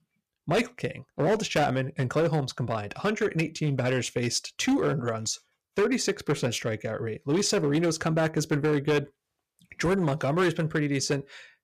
Michael King, Araldis Chapman, and Clay Holmes combined, 118 batters faced, two earned runs, 36% strikeout rate. Luis Severino's comeback has been very good. Jordan Montgomery has been pretty decent.